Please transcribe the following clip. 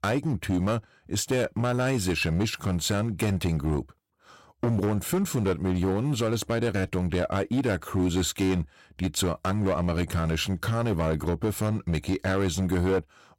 Eigentümer ist der malaysische Mischkonzern Genting Group. Um rund 500 Millionen soll es bei der Rettung der Aida Cruises gehen, die zur angloamerikanischen Karnevalgruppe von Mickey Arison gehört